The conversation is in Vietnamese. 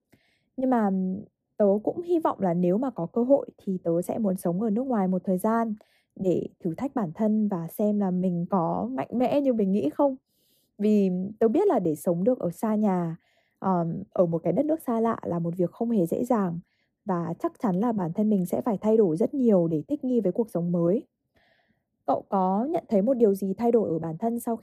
nhưng mà tớ cũng hy vọng là nếu mà có cơ hội thì tớ sẽ muốn sống ở nước ngoài một thời gian để thử thách bản thân và xem là mình có mạnh mẽ như mình nghĩ không vì tôi biết là để sống được ở xa nhà ở một cái đất nước xa lạ là một việc không hề dễ dàng và chắc chắn là bản thân mình sẽ phải thay đổi rất nhiều để thích nghi với cuộc sống mới cậu có nhận thấy một điều gì thay đổi ở bản thân sau